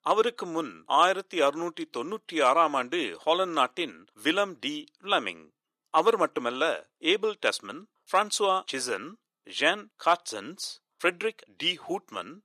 அவருக்கு முன் ஆயிரத்தி அறுநூற்றி தொன்னூற்றி ஆறாம் ஆண்டு ஹாலன் நாட்டின் விலம் டி லமிங் அவர் மட்டுமல்ல able டஸ்மன் Francois சிசன் gen காட்சன்ஸ் Frederick D ஹூட்மன்